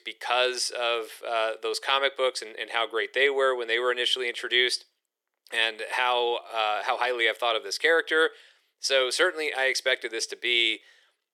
because of uh, those comic books and, and how great they were when they were initially introduced, and how uh, how highly I've thought of this character. So certainly, I expected this to be